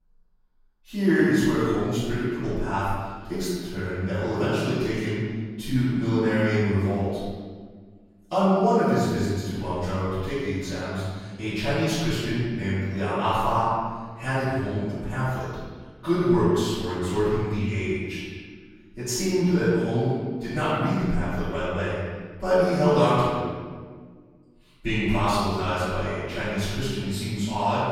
here is where hong's predictable path takes the turn that will eventually take him to millenarian revolt on one of his visits to guangzhou to take the exams a chinese christian named liang afa Handed Hong a pamphlet, Good Works for Exhorting the Age. It seemed that Hong did not read the pamphlet right away, but he held on to it. Being proselytized by a Chinese Christian seems odd,